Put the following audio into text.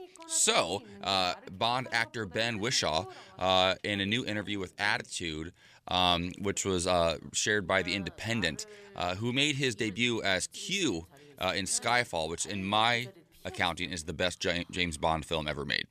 so, uh, Bond actor Ben Wishaw, uh, in a new interview with Attitude, um, which was uh, shared by The Independent, uh, who made his debut as Q uh, in Skyfall, which, in my accounting, is the best James Bond film ever made.